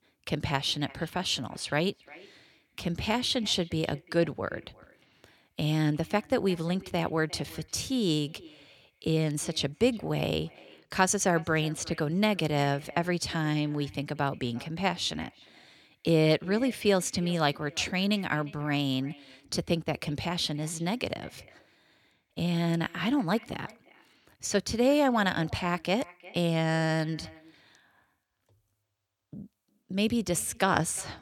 compassionate professionals, right? Compassion should be a good word. And the fact that we've linked that word to fatigue in such a big way. Causes our brains to go negative every time we think about being compassionate. It really feels to me like we're training our brain to think that compassion is negative. And I don't like that. So today I want to unpack it and. Maybe discuss